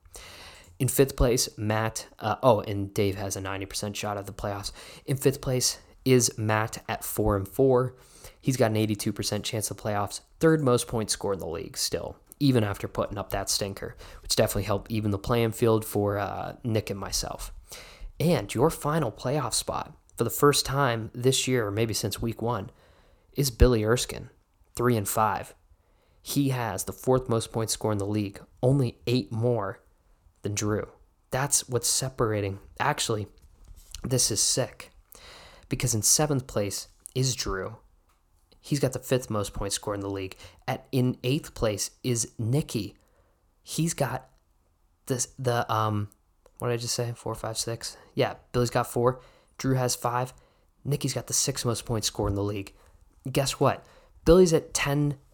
in fifth place matt uh, oh and dave has a 90% shot at the playoffs in fifth place is matt at 4-4 four and four. he's got an 82% chance of playoffs third most points scored in the league still even after putting up that stinker which definitely helped even the playing field for uh, nick and myself and your final playoff spot for the first time this year or maybe since week one is billy erskine 3-5 and five. he has the fourth most points scored in the league only eight more than Drew. That's what's separating. Actually, this is sick. Because in seventh place is Drew. He's got the fifth most point score in the league. At in eighth place is Nikki. He's got this the um what did I just say? Four, five, six. Yeah, Billy's got four. Drew has 5 nikki Nicky's got the sixth most points score in the league. Guess what? Billy's at ten